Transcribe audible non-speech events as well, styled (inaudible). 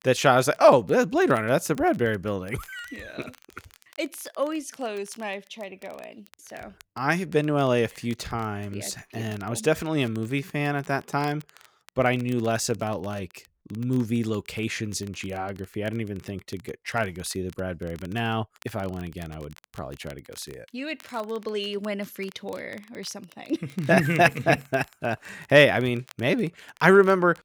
that shot. I was like, oh, Blade Runner. That's the Bradbury building. Yeah. (laughs) It's always closed when I've tried to go in. So I have been to LA a few times yeah, and yeah. I was definitely a movie fan at that time, but I knew less about like movie locations and geography. I didn't even think to go, try to go see the Bradbury, but now if I went again, I would probably try to go see it. You would probably win a free tour or something. (laughs) (laughs) hey, I mean, maybe. I remember